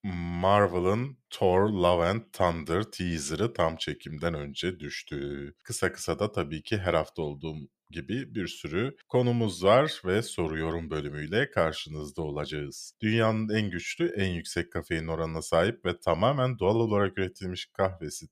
Marvel'ın Thor Love and Thunder teaser'ı tam çekimden önce düştü. Kısa kısa da tabii ki her hafta olduğum gibi bir sürü konumuz var ve soruyorum bölümüyle karşınızda olacağız. Dünyanın en güçlü, en yüksek kafein oranına sahip ve tamamen doğal olarak üretilmiş kahvesi